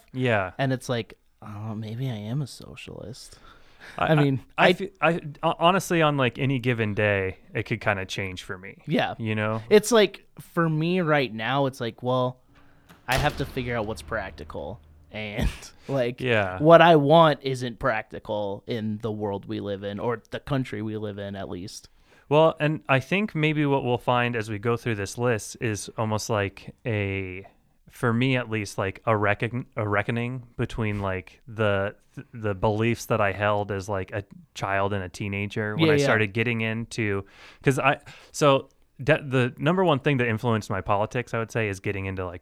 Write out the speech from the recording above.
Yeah. And it's like oh maybe I am a socialist. I, I mean I I, I I honestly, on like any given day, it could kind of change for me, yeah, you know, it's like for me right now, it's like, well, I have to figure out what's practical and like, yeah, what I want isn't practical in the world we live in or the country we live in, at least well, and I think maybe what we'll find as we go through this list is almost like a for me at least like a, reckon- a reckoning between like the the beliefs that i held as like a child and a teenager yeah, when i yeah. started getting into because i so de- the number one thing that influenced my politics i would say is getting into